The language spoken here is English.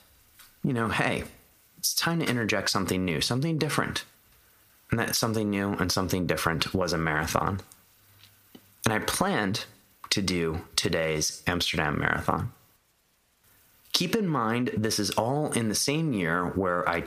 you know, hey, it's time to interject something new, something different, and that something new and something different was a marathon, and I planned to do today's Amsterdam marathon. Keep in mind, this is all in the same year where I